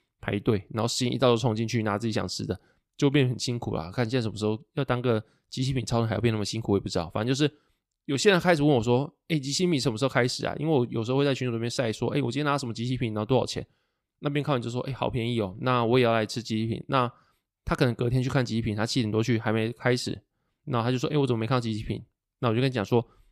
排队，然后时间一到就冲进去拿自己想吃的，就变很辛苦啦。看现在什么时候要当个极吉品超人还要变那么辛苦，我也不知道。反正就是。有些人开始问我说：“哎、欸，集齐品是什么时候开始啊？”因为我有时候会在群组里面晒说：“哎、欸，我今天拿什么集齐品，拿多少钱？”那边客人就说：“哎、欸，好便宜哦，那我也要来吃次集品。那”那他可能隔天去看集齐品，他七点多去还没开始，那他就说：“哎、欸，我怎么没看到集品？”那我就跟你讲说